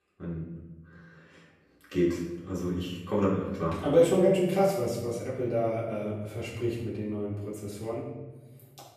mein, geht. Also, ich komme damit noch klar. Aber ist schon ganz schön krass, was, was Apple da äh, verspricht mit den neuen Prozessoren.